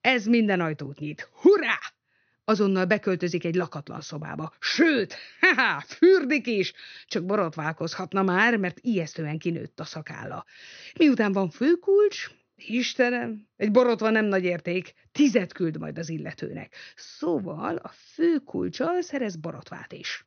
Ez minden ajtót nyit. Hurrá! Azonnal beköltözik egy lakatlan szobába. Sőt, haha, fürdik is, csak borotválkozhatna már, mert ijesztően kinőtt a szakálla. Miután van főkulcs, istenem, egy borotva nem nagy érték, tizet küld majd az illetőnek. Szóval a főkulcsal szerez borotvát is.